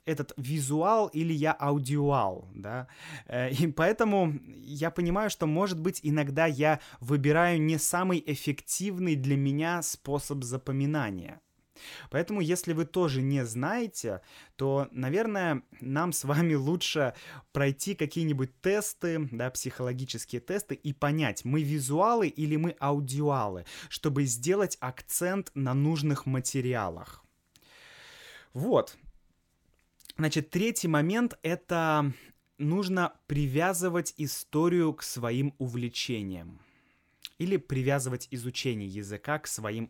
этот визуал или я аудиал, да. И поэтому я понимаю, что, может быть, иногда я выбираю не самый эффективный для меня способ запоминания. Поэтому если вы тоже не знаете, то наверное нам с вами лучше пройти какие-нибудь тесты, да, психологические тесты и понять мы визуалы или мы аудиалы, чтобы сделать акцент на нужных материалах. Вот значит третий момент это нужно привязывать историю к своим увлечениям или привязывать изучение языка к своим